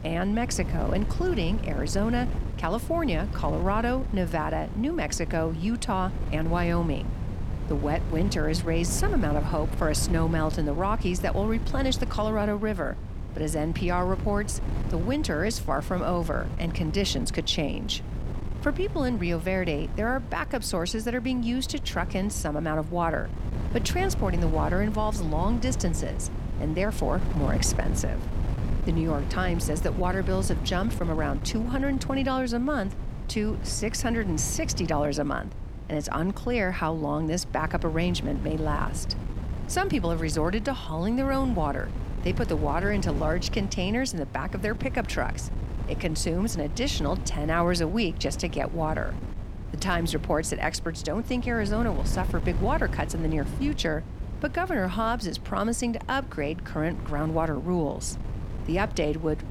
and Mexico, including Arizona, California, Colorado, Nevada, New Mexico, Utah, and Wyoming. The wet winter has raised some amount of hope for a snow melt in the Rockies that will replenish the Colorado River. But as NPR reports, the winter is far from over and conditions could change. For people in Rio Verde, there are backup sources that are being used to truck in some amount of water. But transporting the water involves long distances and therefore more expensive. The New York Times says that water bills have jumped from around $220 a month to $660 a month, and it's unclear how long this backup arrangement may last. Some people have resorted to hauling their own water, they put the water into large containers in the back of their pickup trucks. It consumes an additional 10 hours a week just to get water. The Times reports that experts don't think Arizona will suffer big water cuts in the near future, but Governor Hobbs is promising to upgrade current groundwater rules. The update would